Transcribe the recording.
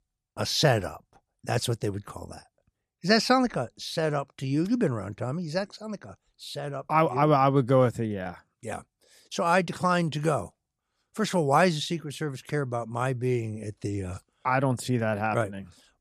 a setup. That's what they would call that. Does that sound like a set up to you? You've been around Tommy. Does that sound like a set up I, I, I would go with a yeah. Yeah. So I declined to go. First of all, why does the Secret Service care about my being at the- uh, I don't see that happening. Right.